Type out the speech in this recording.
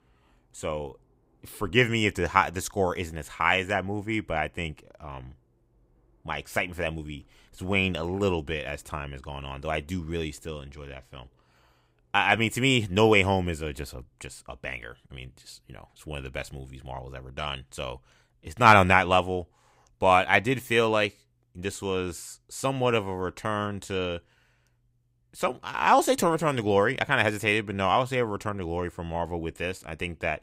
so forgive me if the, high, the score isn't as high as that movie, but I think, um, my excitement for that movie has waned a little bit as time has gone on, though I do really still enjoy that film. I mean, to me, No Way Home is a, just a just a banger. I mean, just you know, it's one of the best movies Marvel's ever done. So it's not on that level, but I did feel like this was somewhat of a return to. So I'll say to a return to glory. I kind of hesitated, but no, I would say a return to glory for Marvel with this. I think that